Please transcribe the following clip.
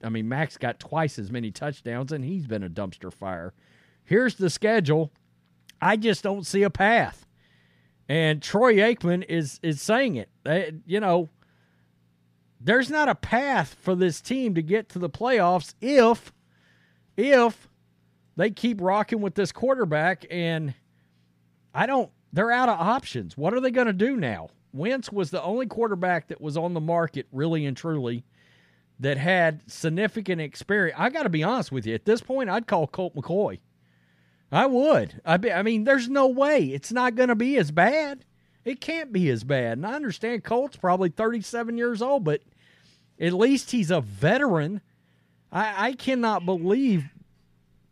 i mean mac's got twice as many touchdowns and he's been a dumpster fire here's the schedule i just don't see a path and troy aikman is, is saying it they, you know there's not a path for this team to get to the playoffs if if they keep rocking with this quarterback and i don't they're out of options. What are they going to do now? Wentz was the only quarterback that was on the market, really and truly, that had significant experience. I got to be honest with you. At this point, I'd call Colt McCoy. I would. I'd be, I mean, there's no way it's not going to be as bad. It can't be as bad. And I understand Colt's probably 37 years old, but at least he's a veteran. I, I cannot believe.